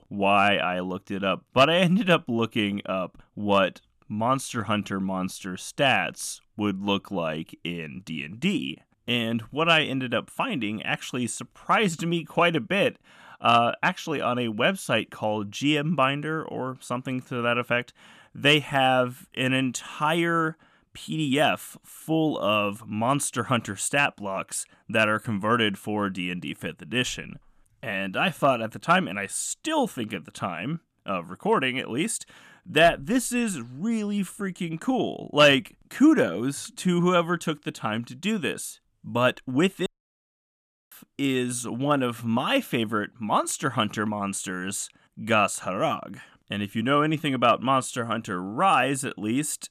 why i looked it up but i ended up looking up what monster hunter monster stats would look like in d&d and what i ended up finding actually surprised me quite a bit uh, actually on a website called GMBinder or something to that effect they have an entire pdf full of monster hunter stat blocks that are converted for d&d 5th edition and I thought at the time, and I still think at the time, of recording at least, that this is really freaking cool. Like, kudos to whoever took the time to do this. But within is one of my favorite monster hunter monsters, Gas Harag. And if you know anything about Monster Hunter Rise at least,